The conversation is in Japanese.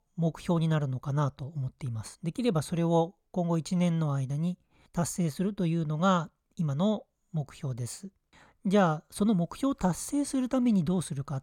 目標になるのかなと思っていますできればそれを今後1年の間に達成するというのが今の目標ですじゃあその目標を達成するためにどうするか